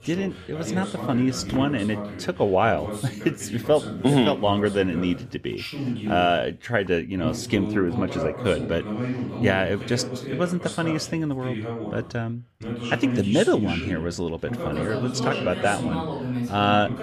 didn't it was not the funniest one, and it took a while. It's, it felt mm-hmm. it felt longer than it needed to be. Uh, I tried to you know skim through as much as I could, but yeah, it just it wasn't the funniest thing in the world. But um, I think the middle one here was a little bit funnier. Let's talk about that one. Uh,